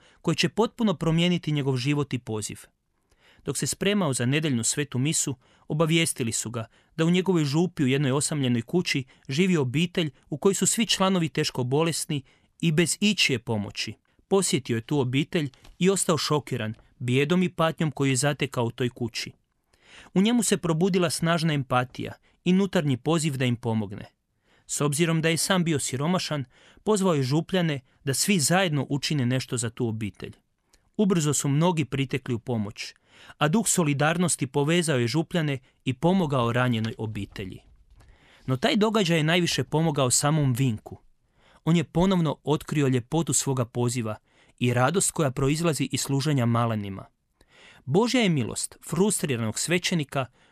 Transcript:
koje će potpuno promijeniti njegov život i poziv. Dok se spremao za nedeljnu svetu misu, obavijestili su ga da u njegovoj župi u jednoj osamljenoj kući živi obitelj u kojoj su svi članovi teško bolesni i bez ičije pomoći posjetio je tu obitelj i ostao šokiran bijedom i patnjom koju je zatekao u toj kući. U njemu se probudila snažna empatija i nutarnji poziv da im pomogne. S obzirom da je sam bio siromašan, pozvao je župljane da svi zajedno učine nešto za tu obitelj. Ubrzo su mnogi pritekli u pomoć, a duh solidarnosti povezao je župljane i pomogao ranjenoj obitelji. No taj događaj je najviše pomogao samom Vinku, on je ponovno otkrio ljepotu svoga poziva i radost koja proizlazi iz služenja malenima. Božja je milost frustriranog svećenika